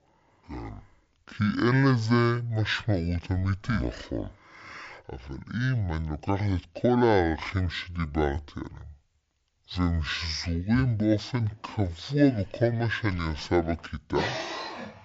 כן. כי אין לזה משמעות אמיתית. נכון. אבל אם אני לוקחת את כל הערכים שדיברתי עליהם, והם שזורים באופן קבוע בכל מה שאני עושה בכיתה,